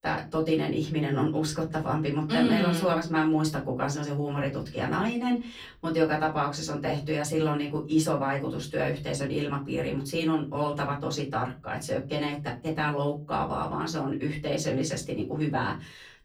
totinen ihminen on uskottavampi, mutta mm-hmm. meillä on Suomessa, mä en muista kukaan, se on, se huumoritutkija nainen, mutta joka tapauksessa on tehty ja silloin niin iso vaikutus työyhteisön ilmapiiriin, mutta siinä on oltava tosi tarkka, että se ei ole kenen, ketään loukkaavaa, vaan se on yhteisöllisesti niin kuin hyvää